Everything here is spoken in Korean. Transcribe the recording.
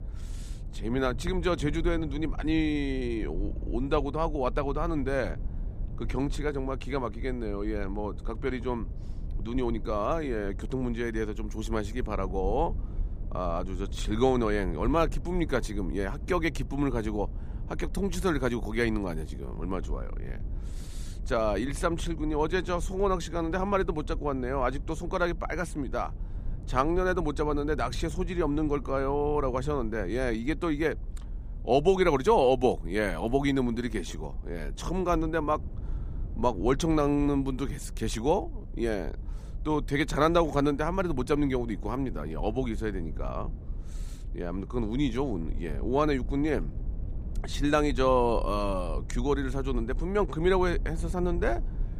지금 저 제주도에는 눈이 많이 온다고도 하고 왔다고도 하는데. 그 경치가 정말 기가 막히겠네요. 예. 뭐 각별히 좀 눈이 오니까 예. 교통 문제에 대해서 좀 조심하시기 바라고 아, 아주 저 즐거운 여행. 얼마나 기쁩니까, 지금? 예. 합격의 기쁨을 가지고 합격 통지서를 가지고 거기에 있는 거 아니야, 지금. 얼마 좋아요. 예. 자, 137군이 어제 저 송어 낚시 갔는데 한 마리도 못 잡고 왔네요. 아직도 손가락이 빨갛습니다 작년에도 못 잡았는데 낚시에 소질이 없는 걸까요라고 하셨는데. 예. 이게 또 이게 어복이라 그러죠. 어복. 예. 어복이 있는 분들이 계시고. 예. 처음 갔는데 막막 월척 낚는 분도 계시고 예또 되게 잘한다고 갔는데 한 마리도 못 잡는 경우도 있고 합니다. 예. 어복이 있어야 되니까. 예 아무튼 그건 운이죠. 운. 예. 오한의 육군님. 신랑이 저어 귀걸이를 사줬는데 분명 금이라고 해서 샀는데